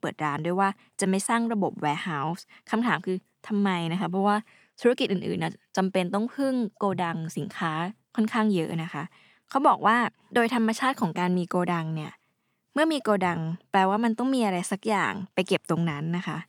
ิดร้านด้วยว่าจะไม่สร้างระบบ Warehouse คำถามคือทำไมนะคะเพราะว่าธุรกิจอื่นๆนะจำเป็นต้องพึ่งโกดังสินค้าค่อนข้างเยอะนะคะเขาบอกว่าโดยธรรมชาติของการมีโกดังเนี่ยเมื่อมีโกดังแปลว่ามันต้องมีอะไรสักอย่างไปเก็บตรงนั้นนะคะ